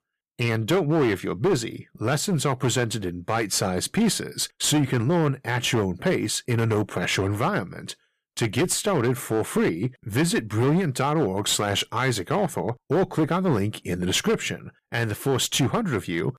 And don't worry if you're busy, lessons are presented in bite-sized pieces, so you can learn at your own pace in a no pressure environment. To get started for free, visit brilliant.org slash Arthur or click on the link in the description, and the first two hundred of you